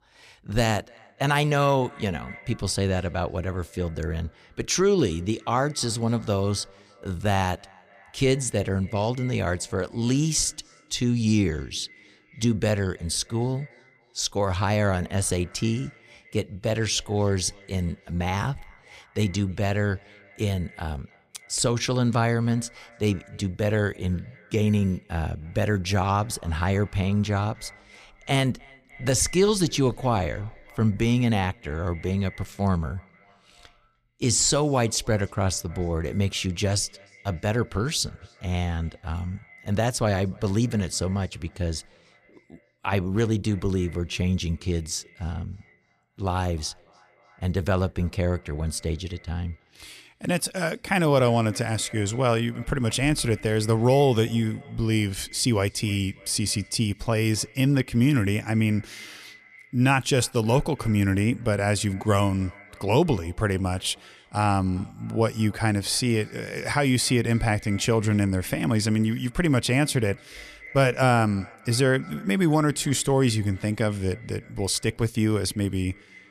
that, and I know, you know, people say that about whatever field they're in, but truly the arts is one of those that. Kids that are involved in the arts for at least two years do better in school, score higher on SAT, get better scores in math. They do better in um, social environments. They do better in gaining uh, better jobs and higher paying jobs. And the skills that you acquire from being an actor or being a performer is so widespread across the board, it makes you just. A better person, and um, and that's why I believe in it so much. Because I really do believe we're changing kids' um, lives and developing character one stage at a time. And that's uh, kind of what I wanted to ask you as well. You've pretty much answered it. There is the role that you believe CYT CCT plays in the community. I mean, not just the local community, but as you've grown. Globally, pretty much, um, what you kind of see it, uh, how you see it impacting children and their families. I mean, you you've pretty much answered it, but um, is there maybe one or two stories you can think of that that will stick with you as maybe